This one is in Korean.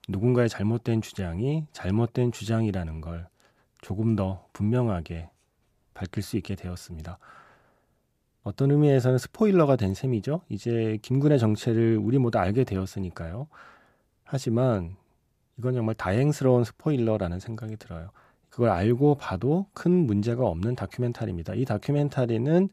누군가의 잘못된 주장이 잘못된 주장이라는 걸 조금 더 분명하게 밝힐 수 있게 되었습니다. 어떤 의미에서는 스포일러가 된 셈이죠. 이제 김군의 정체를 우리 모두 알게 되었으니까요. 하지만 이건 정말 다행스러운 스포일러라는 생각이 들어요. 그걸 알고 봐도 큰 문제가 없는 다큐멘터리입니다. 이 다큐멘터리는